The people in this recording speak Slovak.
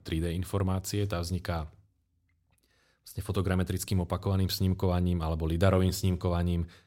3D informácie, tá vzniká fotogrametrickým opakovaným snímkovaním alebo lidarovým snímkovaním,